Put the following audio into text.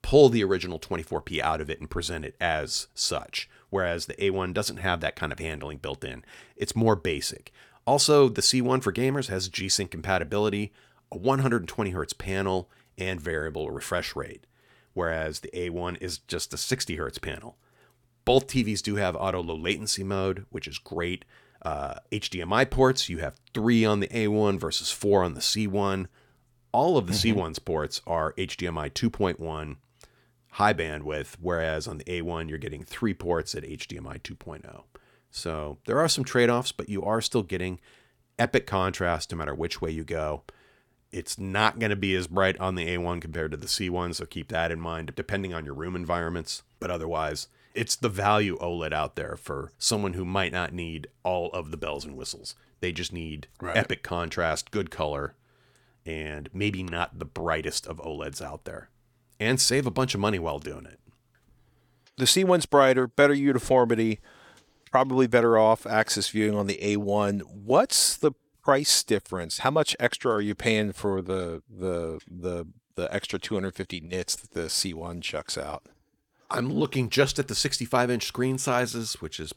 Pull the original 24p out of it and present it as such. Whereas the A1 doesn't have that kind of handling built in. It's more basic. Also, the C1 for gamers has G Sync compatibility, a 120 Hertz panel, and variable refresh rate. Whereas the A1 is just a 60 Hertz panel. Both TVs do have auto low latency mode, which is great. Uh, HDMI ports, you have three on the A1 versus four on the C1. All of the mm-hmm. C1's ports are HDMI 2.1. High bandwidth, whereas on the A1, you're getting three ports at HDMI 2.0. So there are some trade offs, but you are still getting epic contrast no matter which way you go. It's not going to be as bright on the A1 compared to the C1, so keep that in mind depending on your room environments. But otherwise, it's the value OLED out there for someone who might not need all of the bells and whistles. They just need right. epic contrast, good color, and maybe not the brightest of OLEDs out there and save a bunch of money while doing it. The C1's brighter, better uniformity, probably better off-axis viewing on the A1. What's the price difference? How much extra are you paying for the the, the, the extra 250 nits that the C1 chucks out? I'm looking just at the 65-inch screen sizes, which is